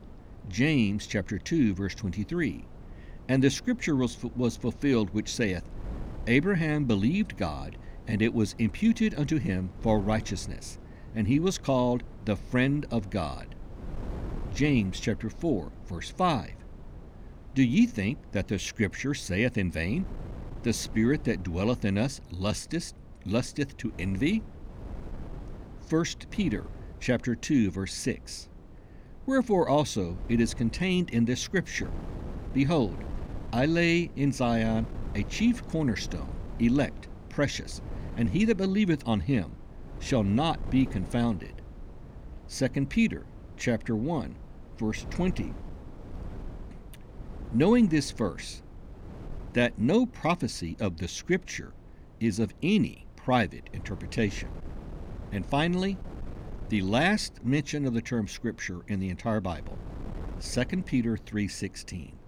james chapter two verse twenty three and the scripture was, was fulfilled which saith abraham believed god and it was imputed unto him for righteousness and he was called the friend of god james chapter 4 verse 5 do ye think that the scripture saith in vain the spirit that dwelleth in us lusteth, lusteth to envy first peter chapter 2 verse 6. wherefore also it is contained in the scripture behold i lay in zion a chief cornerstone elect precious and he that believeth on him shall not be confounded second peter chapter 1 verse 20 knowing this verse that no prophecy of the scripture is of any private interpretation and finally the last mention of the term scripture in the entire bible second peter 3:16